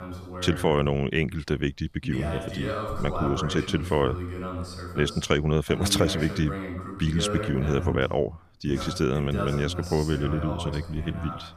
tilføje nogle enkelte vigtige begivenheder, fordi man kunne jo sådan set tilføje næsten 365 vigtige Beatles-begivenheder for hvert år de eksisterede, men, men jeg skal prøve at vælge lidt ud, så det ikke bliver helt vildt